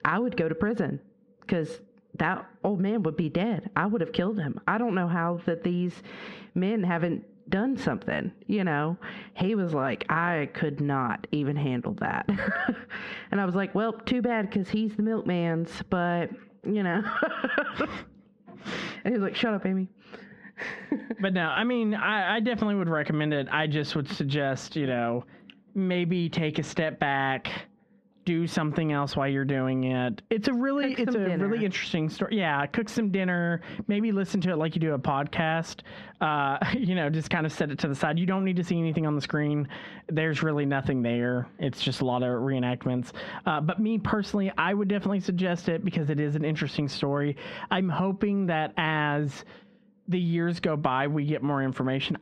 i would go to prison cause that old man would be dead i would have killed him i don't know how that these men haven't done something you know he was like i could not even handle that and i was like well too bad because he's the milkman's but you know and he was like shut up amy but no i mean I, I definitely would recommend it i just would suggest you know maybe take a step back do something else while you're doing it. It's a really, cook it's a dinner. really interesting story. Yeah, cook some dinner. Maybe listen to it like you do a podcast. Uh, you know, just kind of set it to the side. You don't need to see anything on the screen. There's really nothing there. It's just a lot of reenactments. Uh, but me personally, I would definitely suggest it because it is an interesting story. I'm hoping that as the years go by, we get more information.